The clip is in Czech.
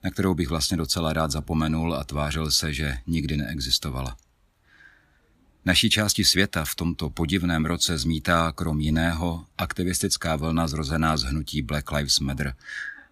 na kterou bych vlastně docela rád zapomenul a tvářil se, že nikdy neexistovala. Naší části světa v tomto podivném roce zmítá krom jiného aktivistická vlna zrozená z hnutí Black Lives Matter.